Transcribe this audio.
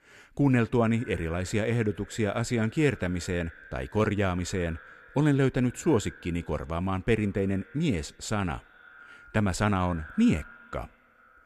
Kuunneltuani erilaisia ehdotuksia asian kiertämiseen tai korjaamiseen, olen löytänyt suosikkini korvaamaan perinteinen mies sana. Tämä sana on niek.